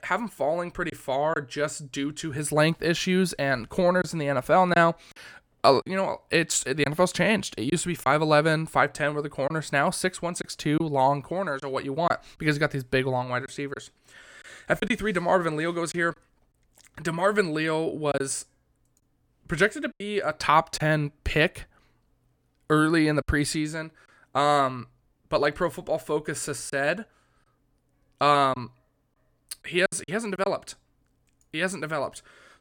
have him falling pretty far just due to his length issues and corners in the NFL now. Uh, you know, it's the NFL's changed. It used to be 5'11, 5'10 were the corners now 6'1, 6'2 long corners are what you want because you got these big long wide receivers. At 53 Demarvin Leo goes here. DeMarvin Leo was projected to be a top ten pick early in the preseason. Um, but like pro football focus has said, um, he has he hasn't developed. He hasn't developed.